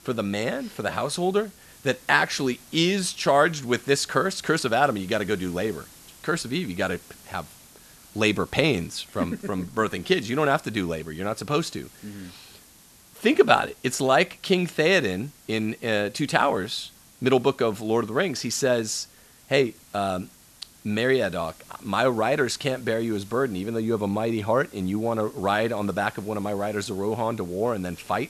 for the man, for the householder that actually is charged with this curse, curse of Adam, you gotta go do labor. Curse of Eve, you gotta have labor pains from, from birthing kids. You don't have to do labor, you're not supposed to. Mm-hmm. Think about it. It's like King Theoden in uh, Two Towers middle book of lord of the rings he says hey um, mary adoc my riders can't bear you as burden even though you have a mighty heart and you want to ride on the back of one of my riders of rohan to war and then